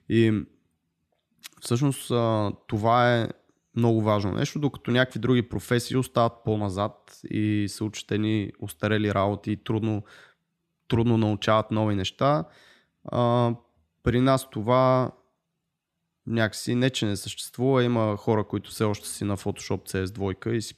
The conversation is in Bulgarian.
И всъщност това е много важно нещо, докато някакви други професии остават по-назад и са учетени устарели работи и трудно, трудно научават нови неща. При нас това някакси не, че не съществува. Има хора, които все още си на Photoshop CS2 и си